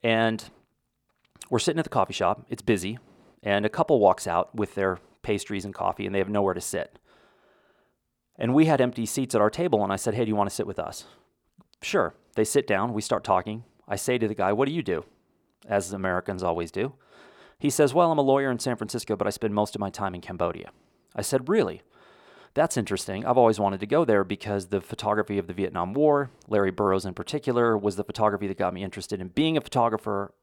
and we're sitting at the coffee shop. It's busy, and a couple walks out with their Pastries and coffee, and they have nowhere to sit. And we had empty seats at our table. And I said, Hey, do you want to sit with us? Sure. They sit down. We start talking. I say to the guy, What do you do? As Americans always do. He says, Well, I'm a lawyer in San Francisco, but I spend most of my time in Cambodia. I said, Really? That's interesting. I've always wanted to go there because the photography of the Vietnam War, Larry Burroughs in particular, was the photography that got me interested in being a photographer.